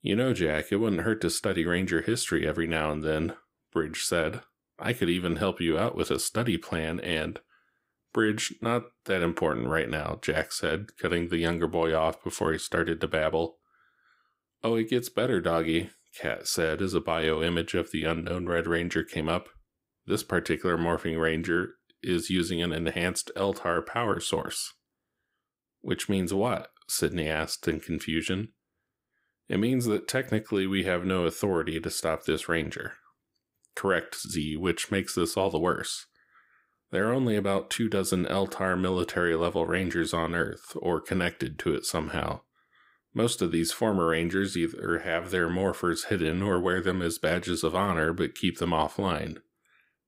You know, Jack, it wouldn't hurt to study Ranger history every now and then. Bridge said, "I could even help you out with a study plan." And Bridge, not that important right now, Jack said, cutting the younger boy off before he started to babble. Oh, it gets better, doggie. Cat said as a bio image of the unknown Red Ranger came up. This particular morphing Ranger is using an enhanced LTAR power source. Which means what? Sydney asked in confusion. It means that technically we have no authority to stop this Ranger. Correct, Z, which makes this all the worse. There are only about two dozen LTAR military level Rangers on Earth, or connected to it somehow. Most of these former Rangers either have their Morphers hidden or wear them as badges of honor, but keep them offline.